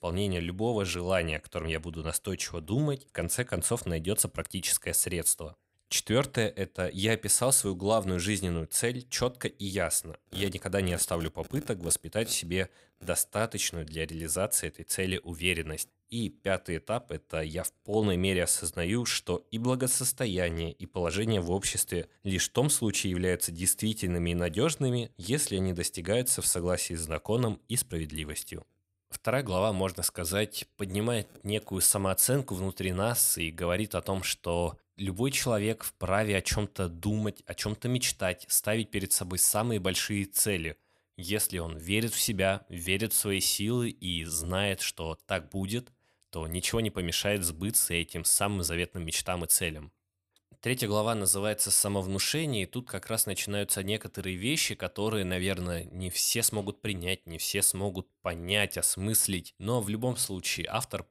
любого желания, о котором я буду настойчиво думать, в конце концов найдется практическое средство. Четвертое – это я описал свою главную жизненную цель четко и ясно. Я никогда не оставлю попыток воспитать в себе достаточную для реализации этой цели уверенность. И пятый этап – это я в полной мере осознаю, что и благосостояние, и положение в обществе лишь в том случае являются действительными и надежными, если они достигаются в согласии с законом и справедливостью. Вторая глава, можно сказать, поднимает некую самооценку внутри нас и говорит о том, что Любой человек вправе о чем-то думать, о чем-то мечтать, ставить перед собой самые большие цели, если он верит в себя, верит в свои силы и знает, что так будет, то ничего не помешает сбыться этим самым заветным мечтам и целям. Третья глава называется «Самовнушение», и тут как раз начинаются некоторые вещи, которые, наверное, не все смогут принять, не все смогут понять, осмыслить. Но в любом случае, автор